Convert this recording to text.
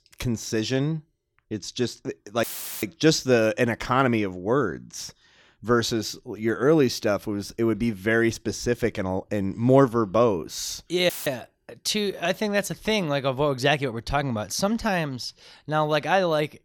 concision. It's just like just the an economy of words, versus your early stuff was it would be very specific and and more verbose. Yeah, to I think that's a thing. Like, of exactly what we're talking about. Sometimes now, like I like